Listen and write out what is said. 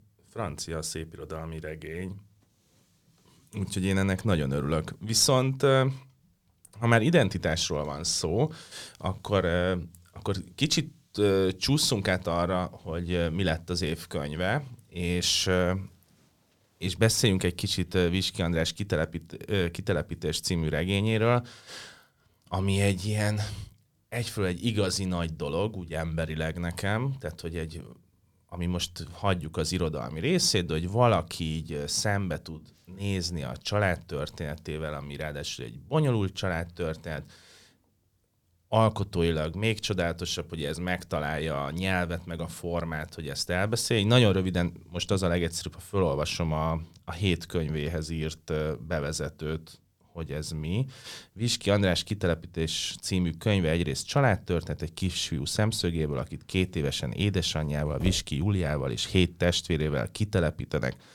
francia szépirodalmi regény. Úgyhogy én ennek nagyon örülök. Viszont ha már identitásról van szó, akkor, akkor kicsit csúszunk át arra, hogy mi lett az évkönyve, és, és beszéljünk egy kicsit Vizsgi András kitelepít, kitelepítés című regényéről, ami egy ilyen egyfő egy igazi nagy dolog, úgy emberileg nekem, tehát hogy egy ami most hagyjuk az irodalmi részét, de hogy valaki így szembe tud nézni a családtörténetével, ami ráadásul egy bonyolult családtörténet. Alkotóilag még csodálatosabb, hogy ez megtalálja a nyelvet, meg a formát, hogy ezt elbeszélj. Nagyon röviden, most az a legegyszerűbb, ha felolvasom a, a hét könyvéhez írt bevezetőt hogy ez mi. Viski András kitelepítés című könyve egyrészt családtörténet egy kisfiú szemszögéből, akit két évesen édesanyjával, Viski Juliával és hét testvérével kitelepítenek